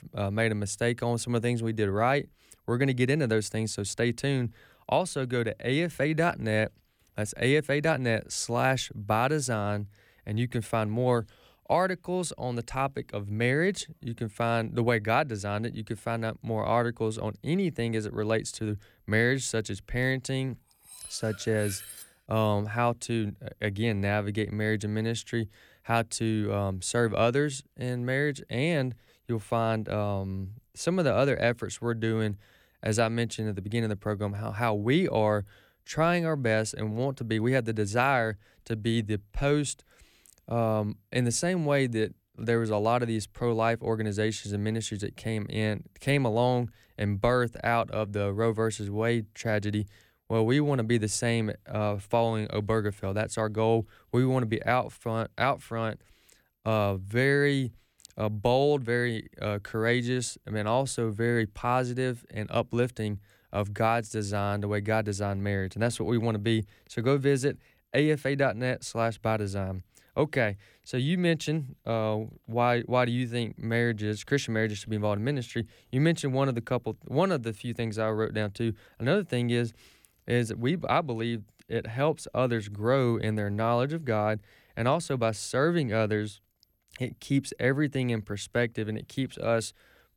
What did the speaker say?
uh, made a mistake on, some of the things we did right. We're going to get into those things, so stay tuned. Also, go to afa.net. That's afa.net slash by design, and you can find more articles on the topic of marriage. You can find the way God designed it. You can find out more articles on anything as it relates to marriage, such as parenting, such as. Um, how to again navigate marriage and ministry how to um, serve others in marriage and you'll find um, some of the other efforts we're doing as i mentioned at the beginning of the program how, how we are trying our best and want to be we have the desire to be the post um, in the same way that there was a lot of these pro-life organizations and ministries that came in came along and birthed out of the roe versus wade tragedy well, we want to be the same, uh, following Obergefell. That's our goal. We want to be out front, out front, uh, very uh, bold, very uh, courageous. and then also very positive and uplifting of God's design, the way God designed marriage, and that's what we want to be. So, go visit afa.net slash by design. Okay. So you mentioned uh, why? Why do you think marriages, Christian marriages, should be involved in ministry? You mentioned one of the couple, one of the few things I wrote down too. Another thing is is we I believe it helps others grow in their knowledge of God and also by serving others it keeps everything in perspective and it keeps us